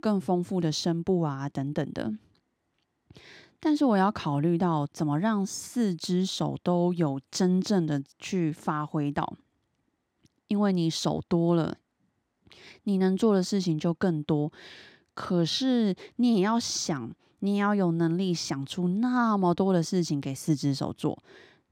更丰富的声部啊，等等的。但是我要考虑到怎么让四只手都有真正的去发挥到，因为你手多了，你能做的事情就更多。可是你也要想。你要有能力想出那么多的事情给四只手做